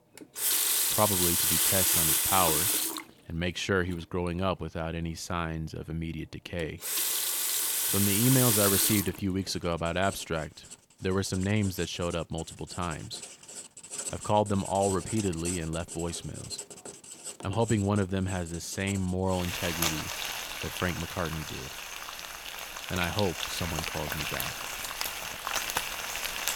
probably to do tests on his power and make sure he was growing up without any signs of immediate decay. From the emails I received a few weeks ago about Abstract, there were some names that showed up multiple times. I've called them all repeatedly and left voicemails. I'm hoping one of them has the same moral integrity that Frank McCartney did. And I hope someone calls me back.